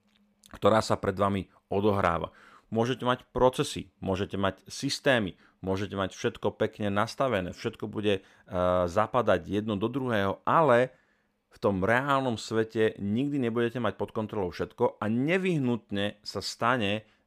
ktorá sa pred vami odohráva. Môžete mať procesy, môžete mať systémy, môžete mať všetko pekne nastavené, všetko bude zapadať jedno do druhého, ale... V tom reálnom svete nikdy nebudete mať pod kontrolou všetko a nevyhnutne sa stane,